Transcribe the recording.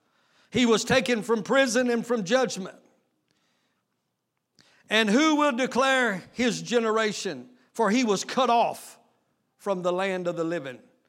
He was taken from prison and from judgment. And who will declare his generation? For he was cut off from the land of the living.